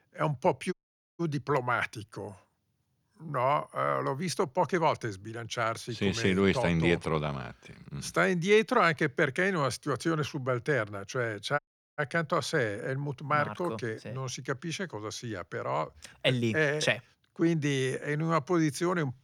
è un po' più diplomatico. No, l'ho visto poche volte sbilanciarsi. Sì, come sì, lui totto. sta indietro da matti. Mm. Sta indietro anche perché è in una situazione subalterna. cioè Ha accanto a sé Helmut Marco, Marco che sì. non si capisce cosa sia, però. È lì, è, cioè. Quindi è in una posizione un